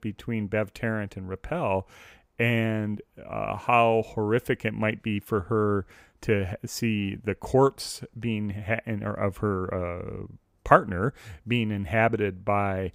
between bev tarrant and repel and uh, how horrific it might be for her to see the corpse being ha- or of her uh, partner being inhabited by